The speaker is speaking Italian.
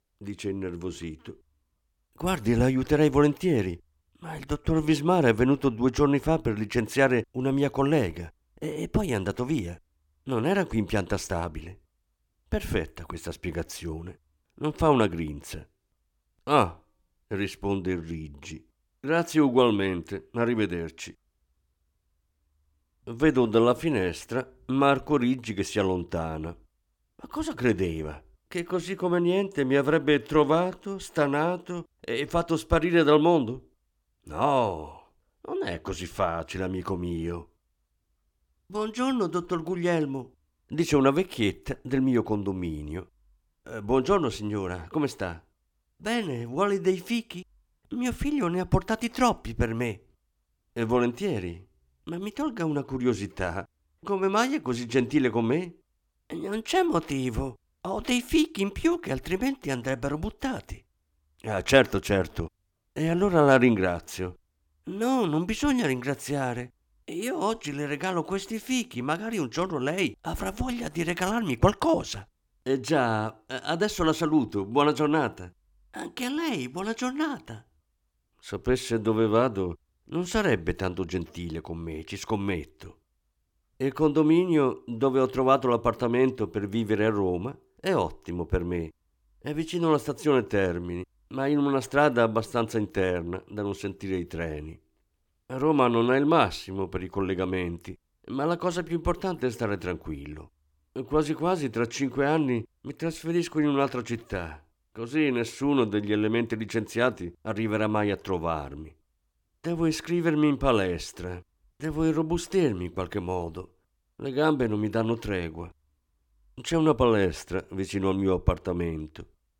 Dice il nervosito. Guardi, l'aiuterei volentieri, ma il dottor Vismara è venuto due giorni fa per licenziare una mia collega e poi è andato via. Non era qui in pianta stabile. Perfetta questa spiegazione. Non fa una grinza. Ah, risponde il Riggi. Grazie ugualmente. Arrivederci. Vedo dalla finestra Marco Riggi che si allontana. Ma cosa credeva? Che così come niente mi avrebbe trovato, stanato e fatto sparire dal mondo? No, non è così facile, amico mio. Buongiorno, dottor Guglielmo, dice una vecchietta del mio condominio. Eh, buongiorno, signora, come sta? Bene, vuole dei fichi? Mio figlio ne ha portati troppi per me. E volentieri? Ma mi tolga una curiosità. Come mai è così gentile con me? Non c'è motivo. Ho dei fichi in più che altrimenti andrebbero buttati. Ah, certo, certo. E allora la ringrazio. No, non bisogna ringraziare. Io oggi le regalo questi fichi. Magari un giorno lei avrà voglia di regalarmi qualcosa. Eh già, adesso la saluto. Buona giornata. Anche a lei, buona giornata. Sapesse dove vado, non sarebbe tanto gentile con me, ci scommetto. Il condominio dove ho trovato l'appartamento per vivere a Roma è ottimo per me. È vicino alla stazione Termini, ma in una strada abbastanza interna da non sentire i treni. Roma non è il massimo per i collegamenti, ma la cosa più importante è stare tranquillo. Quasi quasi tra cinque anni mi trasferisco in un'altra città. Così nessuno degli elementi licenziati arriverà mai a trovarmi. Devo iscrivermi in palestra. Devo irrobustirmi in qualche modo. Le gambe non mi danno tregua. C'è una palestra vicino al mio appartamento,